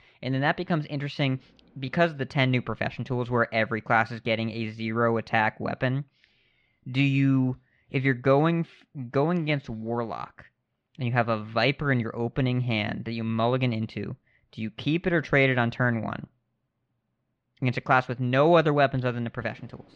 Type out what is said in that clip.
And then that becomes interesting because of the 10 new profession tools where every class is getting a zero attack weapon. Do you, if you're going going against Warlock and you have a Viper in your opening hand that you mulligan into, do you keep it or trade it on turn one against a class with no other weapons other than the profession